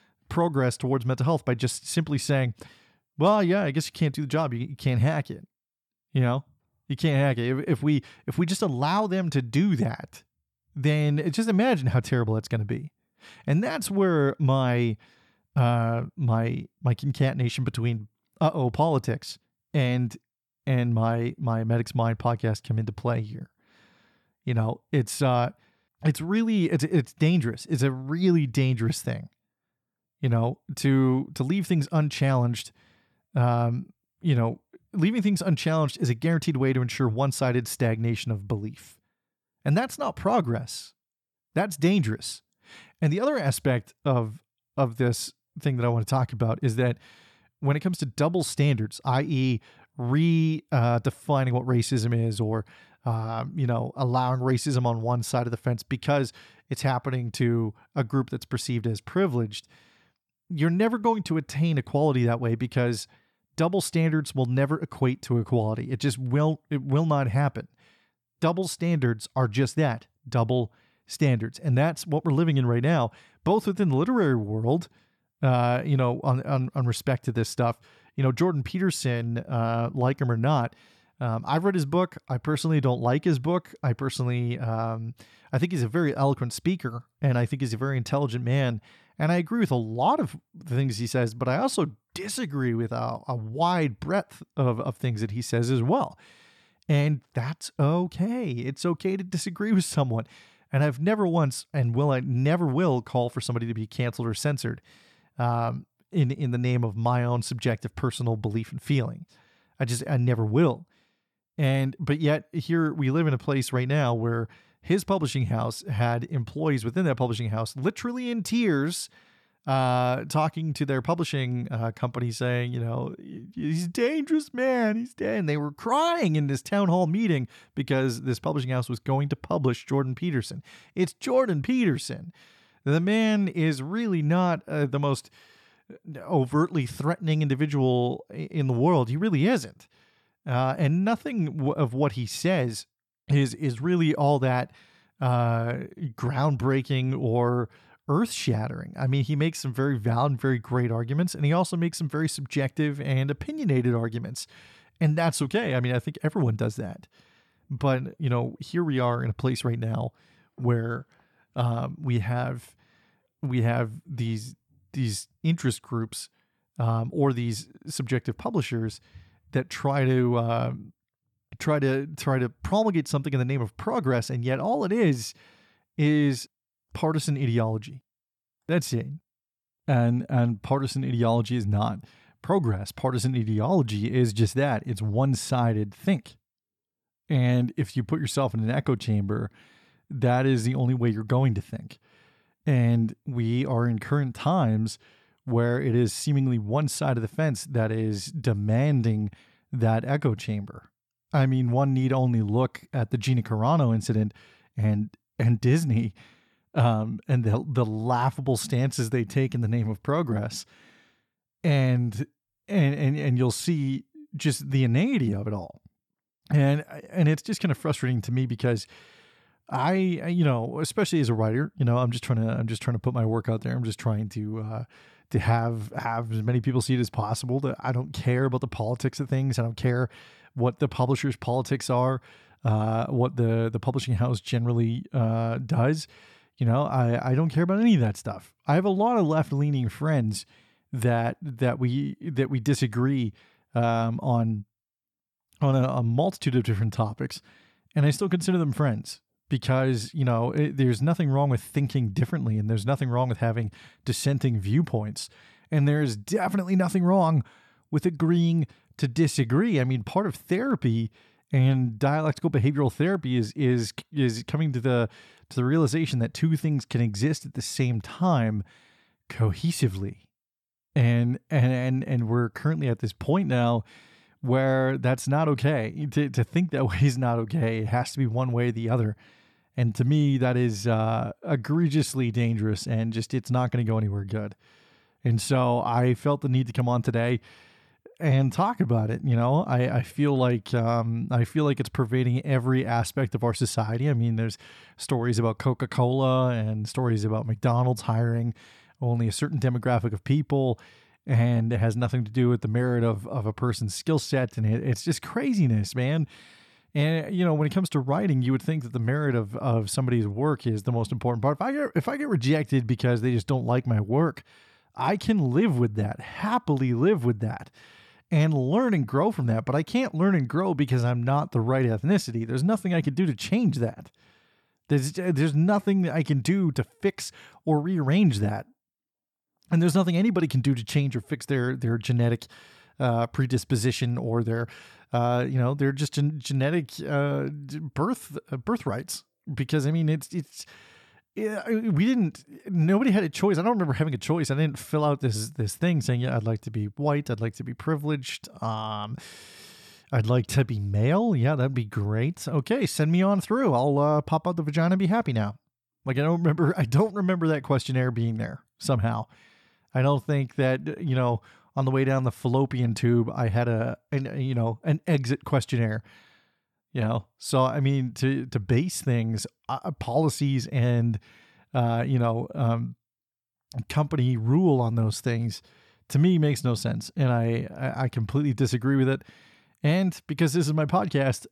progress towards mental health by just simply saying well yeah i guess you can't do the job you, you can't hack it you know you can't hack it if, if we if we just allow them to do that then it, just imagine how terrible that's going to be and that's where my uh my my concatenation between uh oh politics and and my my medics mind podcast came into play here. You know, it's uh it's really it's, it's dangerous. It's a really dangerous thing. You know, to to leave things unchallenged um you know, leaving things unchallenged is a guaranteed way to ensure one-sided stagnation of belief. And that's not progress. That's dangerous. And the other aspect of of this thing that I want to talk about is that when it comes to double standards, i.e. Redefining uh, what racism is, or uh, you know, allowing racism on one side of the fence because it's happening to a group that's perceived as privileged, you're never going to attain equality that way because double standards will never equate to equality. It just will. It will not happen. Double standards are just that—double standards—and that's what we're living in right now, both within the literary world, uh, you know, on, on, on respect to this stuff. You know Jordan Peterson, uh, like him or not, um, I've read his book. I personally don't like his book. I personally, um, I think he's a very eloquent speaker, and I think he's a very intelligent man. And I agree with a lot of the things he says, but I also disagree with a, a wide breadth of of things that he says as well. And that's okay. It's okay to disagree with someone. And I've never once, and will I never will, call for somebody to be canceled or censored. Um, in, in the name of my own subjective personal belief and feeling i just i never will and but yet here we live in a place right now where his publishing house had employees within that publishing house literally in tears uh, talking to their publishing uh, company saying you know he's a dangerous man he's dead and they were crying in this town hall meeting because this publishing house was going to publish jordan peterson it's jordan peterson the man is really not uh, the most Overtly threatening individual in the world, he really isn't, uh, and nothing w- of what he says is is really all that uh, groundbreaking or earth shattering. I mean, he makes some very valid, and very great arguments, and he also makes some very subjective and opinionated arguments, and that's okay. I mean, I think everyone does that, but you know, here we are in a place right now where um, we have we have these these interest groups um, or these subjective publishers that try to um, try to try to promulgate something in the name of progress and yet all it is is partisan ideology that's it and, and partisan ideology is not progress partisan ideology is just that it's one-sided think and if you put yourself in an echo chamber that is the only way you're going to think and we are in current times where it is seemingly one side of the fence that is demanding that echo chamber i mean one need only look at the gina carano incident and and disney um, and the, the laughable stances they take in the name of progress and and and, and you'll see just the inanity of it all and and it's just kind of frustrating to me because I you know especially as a writer you know I'm just trying to I'm just trying to put my work out there I'm just trying to uh, to have have as many people see it as possible that I don't care about the politics of things I don't care what the publisher's politics are uh, what the the publishing house generally uh, does you know I I don't care about any of that stuff I have a lot of left leaning friends that that we that we disagree um, on on a, a multitude of different topics and I still consider them friends because you know it, there's nothing wrong with thinking differently and there's nothing wrong with having dissenting viewpoints and there is definitely nothing wrong with agreeing to disagree i mean part of therapy and dialectical behavioral therapy is is is coming to the to the realization that two things can exist at the same time cohesively and and and, and we're currently at this point now where that's not okay to, to think that way is not okay it has to be one way or the other and to me that is uh, egregiously dangerous and just it's not going to go anywhere good and so i felt the need to come on today and talk about it you know i, I feel like um, i feel like it's pervading every aspect of our society i mean there's stories about coca-cola and stories about mcdonald's hiring only a certain demographic of people and it has nothing to do with the merit of, of a person's skill set. And it, it's just craziness, man. And, you know, when it comes to writing, you would think that the merit of, of somebody's work is the most important part. If I, get, if I get rejected because they just don't like my work, I can live with that, happily live with that, and learn and grow from that. But I can't learn and grow because I'm not the right ethnicity. There's nothing I can do to change that. There's, there's nothing that I can do to fix or rearrange that. And there's nothing anybody can do to change or fix their their genetic uh, predisposition or their uh, you know they're just gen- genetic uh, birth, uh, birth rights. because I mean it's it's it, we didn't nobody had a choice I don't remember having a choice I didn't fill out this this thing saying yeah I'd like to be white I'd like to be privileged um, I'd like to be male yeah that'd be great okay send me on through I'll uh, pop out the vagina and be happy now like I don't remember I don't remember that questionnaire being there somehow. I don't think that you know. On the way down the fallopian tube, I had a, a you know an exit questionnaire. You know, so I mean to, to base things, uh, policies, and uh, you know, um, company rule on those things to me makes no sense, and I I completely disagree with it. And because this is my podcast,